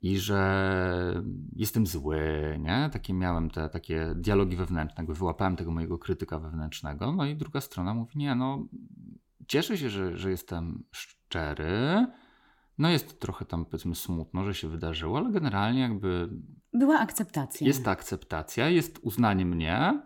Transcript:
i że jestem zły, nie? Takie miałem te takie dialogi wewnętrzne, jakby wyłapałem tego mojego krytyka wewnętrznego, no i druga strona mówi: Nie, no, cieszę się, że, że jestem szczery. No, jest to trochę tam, powiedzmy, smutno, że się wydarzyło, ale generalnie jakby. Była akceptacja. Jest ta akceptacja, jest uznanie mnie.